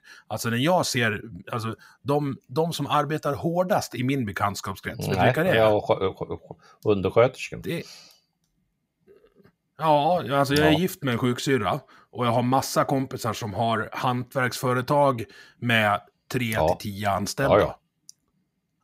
Alltså när jag ser, alltså de, de som arbetar hårdast i min bekantskapskrets, vilka nej, det Ja, alltså jag är ja. gift med en sjuksyra och jag har massa kompisar som har hantverksföretag med tre ja. till tio anställda. Ja, ja.